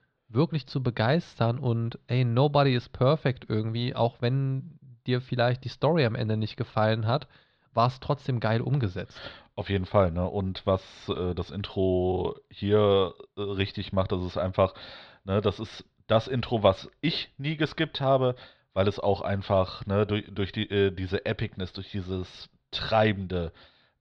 wirklich zu begeistern und hey, nobody is perfect irgendwie, auch wenn dir vielleicht die Story am Ende nicht gefallen hat, war es trotzdem geil umgesetzt. Auf jeden Fall, ne? Und was äh, das Intro hier äh, richtig macht, das ist einfach, ne? Das ist das Intro, was ich nie geskippt habe, weil es auch einfach, ne? Durch, durch die, äh, diese Epicness, durch dieses Treibende